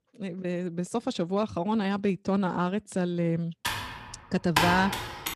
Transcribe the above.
בסוף השבוע האחרון היה בעיתון הארץ על כתבה